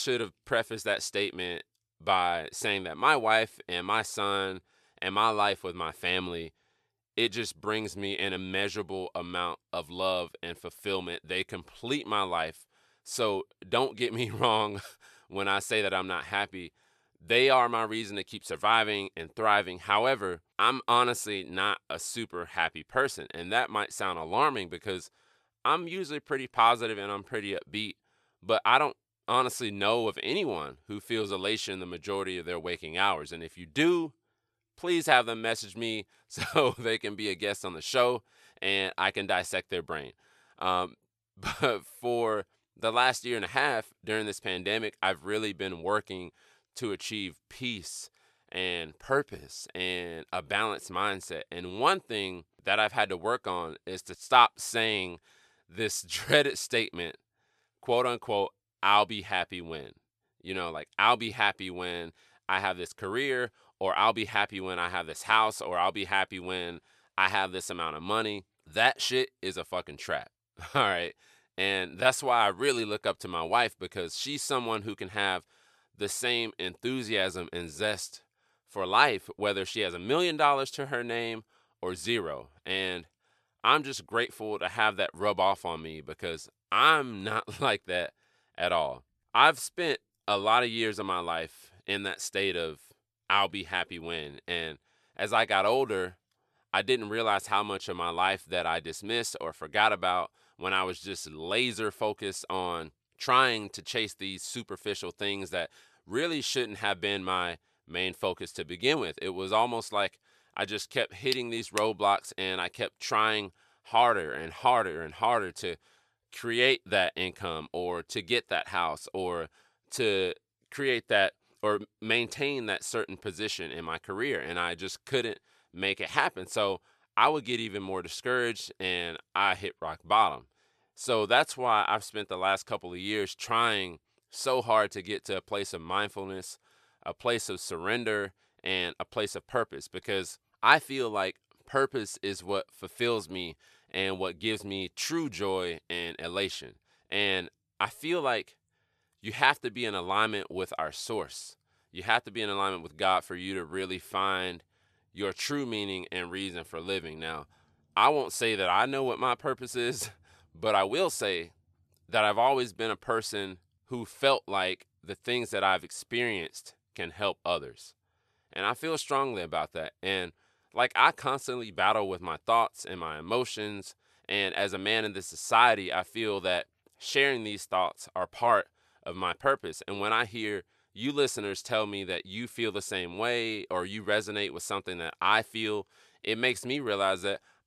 should have prefaced that statement. By saying that my wife and my son and my life with my family, it just brings me an immeasurable amount of love and fulfillment. They complete my life. So don't get me wrong when I say that I'm not happy. They are my reason to keep surviving and thriving. However, I'm honestly not a super happy person. And that might sound alarming because I'm usually pretty positive and I'm pretty upbeat, but I don't. Honestly, know of anyone who feels elation the majority of their waking hours, and if you do, please have them message me so they can be a guest on the show and I can dissect their brain. Um, but for the last year and a half during this pandemic, I've really been working to achieve peace and purpose and a balanced mindset. And one thing that I've had to work on is to stop saying this dreaded statement, "quote unquote." I'll be happy when, you know, like I'll be happy when I have this career or I'll be happy when I have this house or I'll be happy when I have this amount of money. That shit is a fucking trap. All right. And that's why I really look up to my wife because she's someone who can have the same enthusiasm and zest for life, whether she has a million dollars to her name or zero. And I'm just grateful to have that rub off on me because I'm not like that. At all. I've spent a lot of years of my life in that state of I'll be happy when. And as I got older, I didn't realize how much of my life that I dismissed or forgot about when I was just laser focused on trying to chase these superficial things that really shouldn't have been my main focus to begin with. It was almost like I just kept hitting these roadblocks and I kept trying harder and harder and harder to. Create that income or to get that house or to create that or maintain that certain position in my career, and I just couldn't make it happen. So I would get even more discouraged and I hit rock bottom. So that's why I've spent the last couple of years trying so hard to get to a place of mindfulness, a place of surrender, and a place of purpose because I feel like purpose is what fulfills me and what gives me true joy and elation. And I feel like you have to be in alignment with our source. You have to be in alignment with God for you to really find your true meaning and reason for living. Now, I won't say that I know what my purpose is, but I will say that I've always been a person who felt like the things that I've experienced can help others. And I feel strongly about that and like, I constantly battle with my thoughts and my emotions. And as a man in this society, I feel that sharing these thoughts are part of my purpose. And when I hear you listeners tell me that you feel the same way or you resonate with something that I feel, it makes me realize that